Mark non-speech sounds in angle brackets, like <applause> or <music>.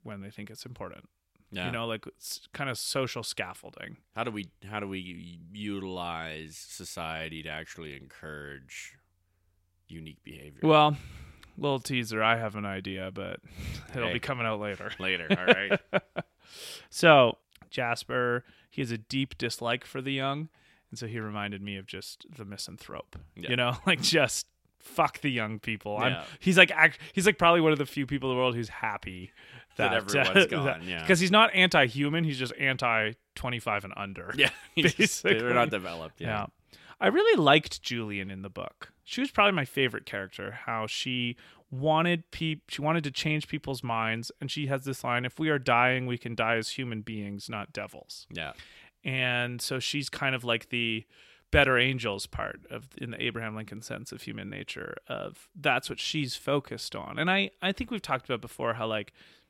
when they think it's important yeah. you know like it's kind of social scaffolding how do we how do we utilize society to actually encourage unique behavior well little teaser i have an idea but it'll <laughs> hey. be coming out later later all right <laughs> so jasper he has a deep dislike for the young so he reminded me of just the misanthrope, yeah. you know, like just fuck the young people. Yeah. I'm, he's like, act, he's like probably one of the few people in the world who's happy that, that everyone's uh, gone, that, yeah. Because he's not anti-human; he's just anti twenty-five and under. Yeah, <laughs> they're not developed. Yeah. yeah, I really liked Julian in the book. She was probably my favorite character. How she wanted peep, she wanted to change people's minds, and she has this line: "If we are dying, we can die as human beings, not devils." Yeah and so she's kind of like the better angels part of in the abraham lincoln sense of human nature of that's what she's focused on and i, I think we've talked about before how like